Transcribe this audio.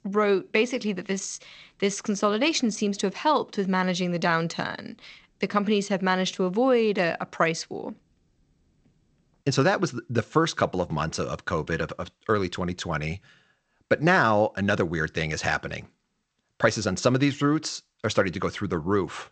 wrote basically that this, this consolidation seems to have helped with managing the downturn. The companies have managed to avoid a, a price war. And so that was the first couple of months of COVID, of, of early 2020. But now another weird thing is happening prices on some of these routes are starting to go through the roof.